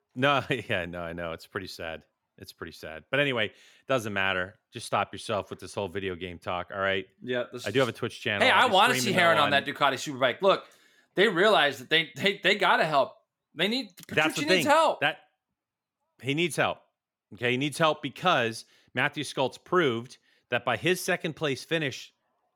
no, yeah, no, I know it's pretty sad. It's pretty sad, but anyway, it doesn't matter. Just stop yourself with this whole video game talk. All right. Yeah, I do just... have a Twitch channel. Hey, I, I want to see Heron on that Ducati Superbike. Look, they realize that they they they gotta help. They need Petrucci that's the needs thing. Help that he needs help. Okay, he needs help because Matthew Skultz proved that by his second place finish